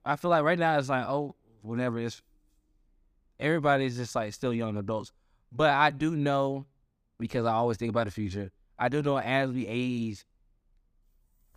I feel like right now it's like oh, whenever it's everybody's just like still young adults. But I do know because I always think about the future. I do know as we age,